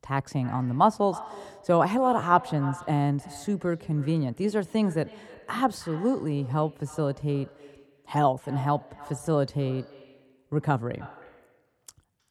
taxing on the muscles so i had a lot of options and super convenient these are things that absolutely help facilitate Health and help facilitate recovery.